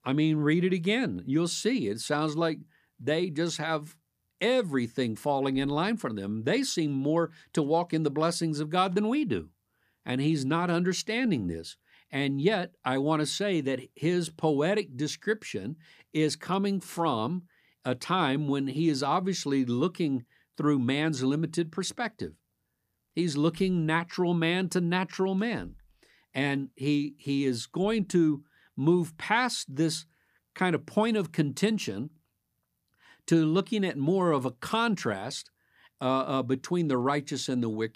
I mean, read it again. You'll see. It sounds like they just have everything falling in line for them they seem more to walk in the blessings of god than we do and he's not understanding this and yet i want to say that his poetic description is coming from a time when he is obviously looking through man's limited perspective he's looking natural man to natural man and he he is going to move past this kind of point of contention to looking at more of a contrast uh, uh, between the righteous and the